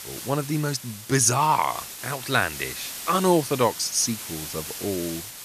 one of the most bizarre, outlandish, unorthodox sequels of all